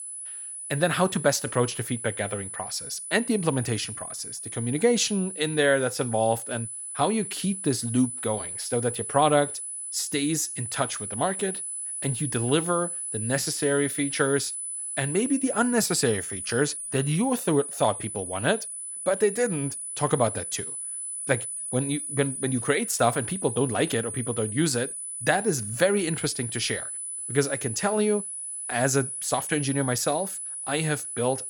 and then how to best approach the feedback gathering process and the implementation process the communication in there that's involved and how you keep this loop going so that your product stays in touch with the market and you deliver the necessary features and maybe the unnecessary features that you th- thought people wanted but they didn't talk about that too like when you when, when you create stuff and people don't like it or people don't use it that is very interesting to share because I can tell you, as a software engineer myself, I have built